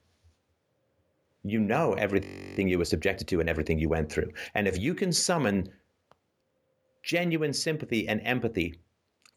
You know everything you were subjected to and everything you went through. And if you can summon genuine sympathy and empathy